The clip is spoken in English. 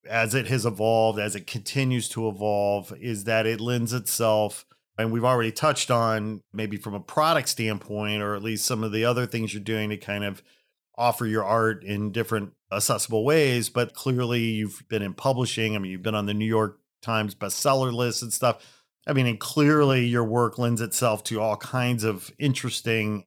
as it has evolved as it continues to evolve is that it lends itself and we've already touched on maybe from a product standpoint or at least some of the other things you're doing to kind of offer your art in different accessible ways but clearly you've been in publishing i mean you've been on the new york Times bestseller lists and stuff. I mean, and clearly your work lends itself to all kinds of interesting